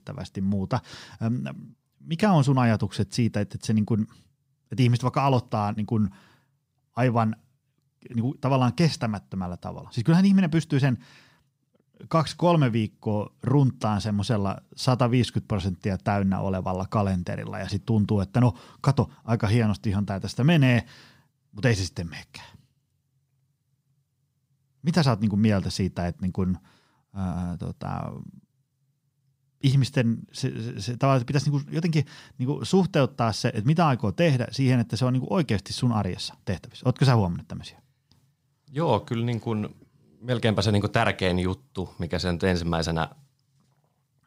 muuta. Mikä on sun ajatukset siitä, että, se, niin kuin, että ihmiset vaikka aloittaa niin kuin, aivan niin kuin, tavallaan kestämättömällä tavalla? Siis kyllähän ihminen pystyy sen kaksi-kolme viikkoa runtaan semmoisella 150 prosenttia täynnä olevalla kalenterilla, ja sitten tuntuu, että no kato, aika hienosti ihan tästä menee, mutta ei se sitten meekään. Mitä sä oot niinku mieltä siitä, että niinku, ää, tota, ihmisten, se, se, se tavalla, että pitäisi niinku jotenkin niinku suhteuttaa se, että mitä aikoo tehdä siihen, että se on niinku oikeasti sun arjessa tehtävissä. Ootko sä huomannut tämmöisiä? Joo, kyllä niin Melkeinpä se niin kuin tärkein juttu, mikä se nyt ensimmäisenä